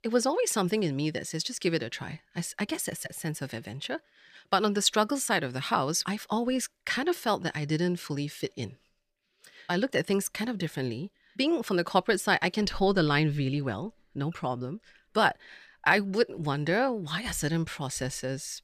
it was always something in me that says just give it a try. I, s- I guess that's that sense of adventure. But on the struggle side of the house, I've always kind of felt that I didn't fully fit in. I looked at things kind of differently. Being from the corporate side, I can hold the line really well, no problem. But I would wonder why are certain processes,